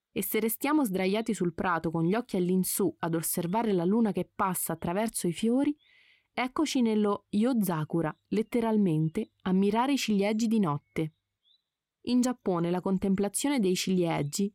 E se restiamo sdraiati sul prato con gli occhi all'insù ad osservare la luna che passa attraverso i fiori, eccoci nello Yozakura, letteralmente ammirare i ciliegi di notte. In Giappone la contemplazione dei ciliegi,